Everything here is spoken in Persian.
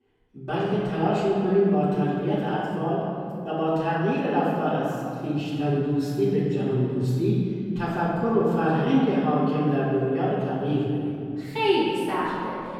بلکه تلاش میکنیم با تربیت اطفال و با تغییر رفتار از فیشتن دوستی به جهان دوستی تفکر و فرهنگ حاکم در دنیا رو تغییر بدیم خیلی سخته